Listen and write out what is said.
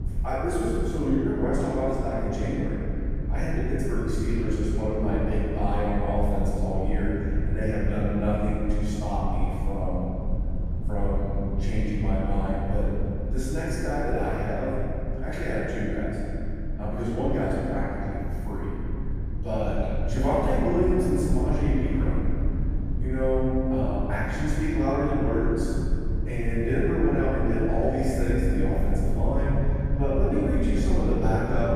I, this was so you remember I was talking about this back in January. I had the Pittsburgh Steelers as one of my big buy on offenses all year, and they have done nothing to stop me from. From changing my mind, but this next guy that I have, actually I actually have two guys, uh, because one guy's practically free. But okay. Javante Williams and Samaje Perine, you know, um actions speak louder than words, and Denver went out and did all these things to the offensive line. But let me read you some of the backup,